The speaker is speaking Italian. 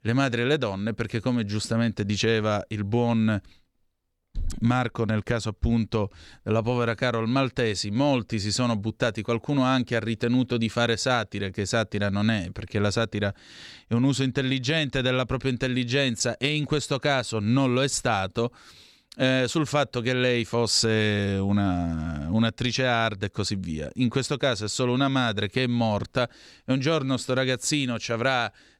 le madri e le donne, perché, come giustamente diceva il buon. Marco, nel caso appunto della povera Carol Maltesi, molti si sono buttati, qualcuno anche ha ritenuto di fare satire, che satira non è, perché la satira è un uso intelligente della propria intelligenza e in questo caso non lo è stato. Eh, sul fatto che lei fosse una, un'attrice hard e così via. In questo caso è solo una madre che è morta e un giorno sto ragazzino avrà